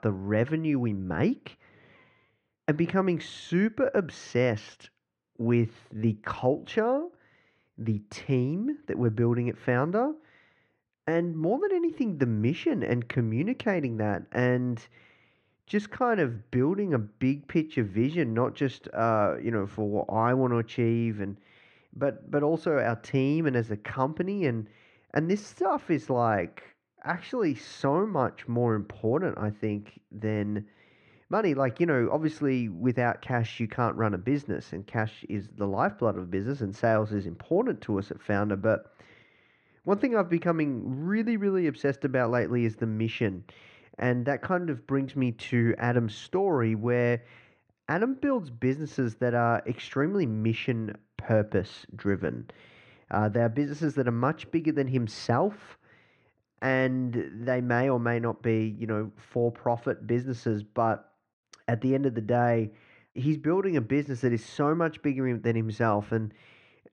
the revenue we make and becoming super obsessed with the culture the team that we're building at founder and more than anything the mission and communicating that and just kind of building a big picture vision not just uh you know for what i want to achieve and but but also our team and as a company and and this stuff is like actually so much more important, I think, than money. Like, you know, obviously without cash you can't run a business, and cash is the lifeblood of a business, and sales is important to us at Founder. But one thing I've becoming really, really obsessed about lately is the mission. And that kind of brings me to Adam's story where Adam builds businesses that are extremely mission purpose driven. Uh, they are businesses that are much bigger than himself, and they may or may not be, you know, for-profit businesses. But at the end of the day, he's building a business that is so much bigger than himself. And